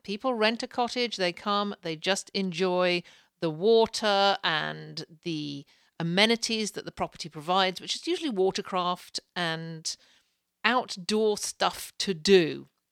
people rent a cottage, they come, they just enjoy the water and the amenities that the property provides, which is usually watercraft and outdoor stuff to do.